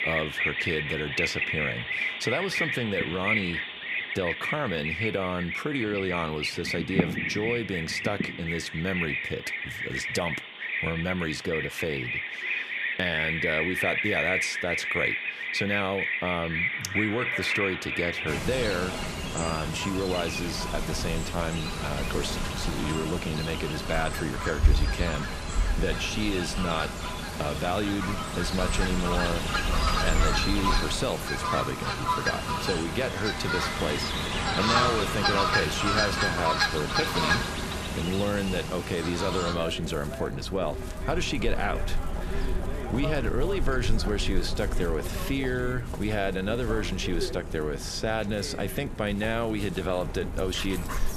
of her kid that are disappearing, so that was something that Ronnie. Del Carmen hit on pretty early on was this idea of joy being stuck in this memory pit, this dump where memories go to fade, and uh, we thought, yeah, that's that's great. So now um, we work the story to get her there. Um, she realizes at the same time, uh, of course, so you were looking to make it as bad for your character as you can, that she is not uh, valued as much anymore and that she herself is probably going to be forgotten so we get her to this place and now we're thinking okay she has to have her epiphany and learn that okay these other emotions are important as well how does she get out we had early versions where she was stuck there with fear we had another version she was stuck there with sadness i think by now we had developed it oh she had